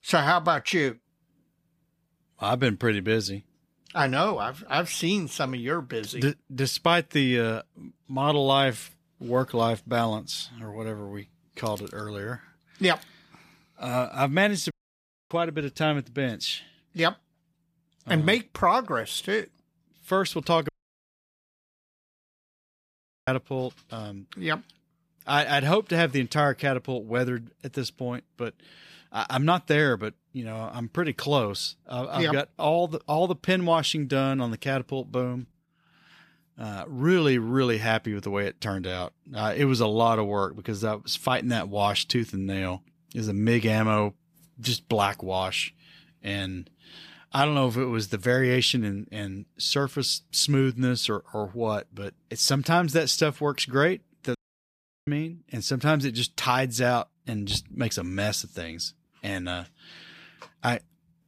So how about you? I've been pretty busy. I know. I've, I've seen some of your busy. D- despite the, uh, model life, work-life balance or whatever we called it earlier. Yep. Uh, I've managed to quite a bit of time at the bench. Yep. And uh-huh. make progress too. First, we'll talk catapult. Um, yep, I, I'd hope to have the entire catapult weathered at this point, but I, I'm not there. But you know, I'm pretty close. Uh, I've yep. got all the all the pin washing done on the catapult boom. Uh, really, really happy with the way it turned out. Uh, it was a lot of work because I was fighting that wash tooth and nail. It was a MIG ammo, just black wash, and. I don't know if it was the variation in and surface smoothness or or what, but it's sometimes that stuff works great, the mean, and sometimes it just tides out and just makes a mess of things. And uh, I